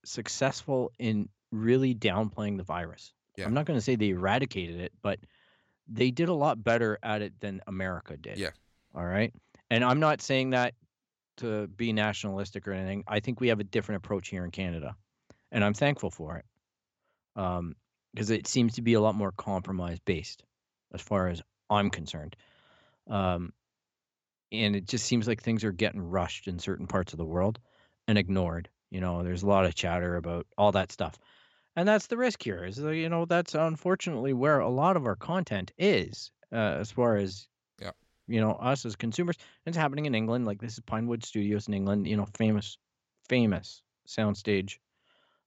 successful in really downplaying the virus. Yeah. I'm not going to say they eradicated it, but they did a lot better at it than America did. Yeah. All right. And I'm not saying that to be nationalistic or anything. I think we have a different approach here in Canada and i'm thankful for it because um, it seems to be a lot more compromise based as far as i'm concerned um, and it just seems like things are getting rushed in certain parts of the world and ignored you know there's a lot of chatter about all that stuff and that's the risk here is you know that's unfortunately where a lot of our content is uh, as far as yeah. you know us as consumers it's happening in england like this is pinewood studios in england you know famous famous soundstage